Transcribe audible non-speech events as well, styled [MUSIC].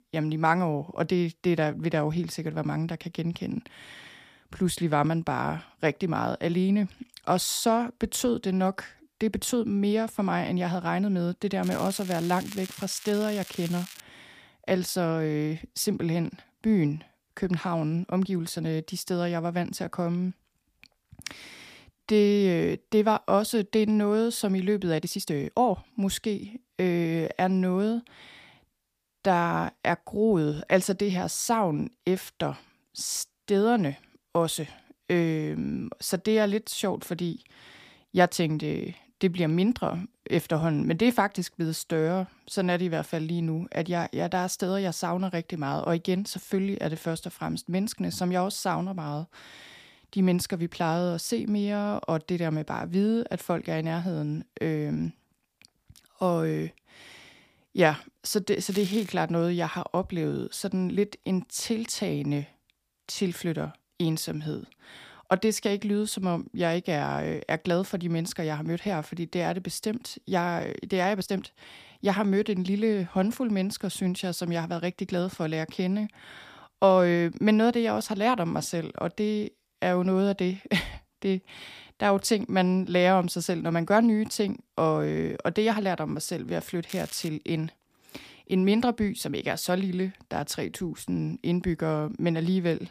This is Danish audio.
jamen i mange år. Og det, det, der, vil der jo helt sikkert være mange, der kan genkende. Pludselig var man bare rigtig meget alene, og så betød det nok, det betød mere for mig, end jeg havde regnet med, det der med også at være langt væk fra steder, jeg kender, altså øh, simpelthen byen, Københavnen, omgivelserne, de steder, jeg var vant til at komme. Det, øh, det var også det er noget, som i løbet af det sidste år måske øh, er noget, der er groet, altså det her savn efter st- stederne også. Øhm, så det er lidt sjovt, fordi jeg tænkte, det bliver mindre efterhånden, men det er faktisk blevet større. Sådan er det i hvert fald lige nu, at jeg ja, der er steder, jeg savner rigtig meget. Og igen, selvfølgelig er det først og fremmest menneskene, som jeg også savner meget. De mennesker, vi plejede at se mere, og det der med bare at vide, at folk er i nærheden. Øhm, og øh, ja, så det, så det er helt klart noget, jeg har oplevet. Sådan lidt en tiltagende tilflytter ensomhed. Og det skal ikke lyde, som om jeg ikke er, øh, er glad for de mennesker, jeg har mødt her, fordi det er det bestemt. Jeg, det er jeg bestemt. Jeg har mødt en lille håndfuld mennesker, synes jeg, som jeg har været rigtig glad for at lære at kende. Og øh, men noget af det, jeg også har lært om mig selv, og det er jo noget af det. [LAUGHS] det der er jo ting, man lærer om sig selv, når man gør nye ting. Og, øh, og det, jeg har lært om mig selv ved at flytte her til en. En mindre by, som ikke er så lille, der er 3.000 indbyggere, men alligevel